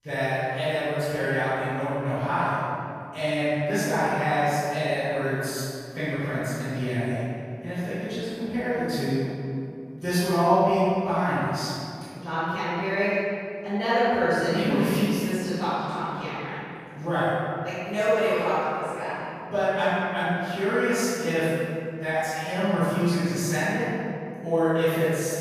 that Ed Edwards carried out in Norton, Ohio, and this guy has Ed Edwards' fingerprints and DNA, and if they could just compare the two, this would all be behind us. John Canterbury, another person who refuses to talk to John Cameron right like nobody will talk to this guy but i'm I'm curious if that's him refusing to send it. Or if it's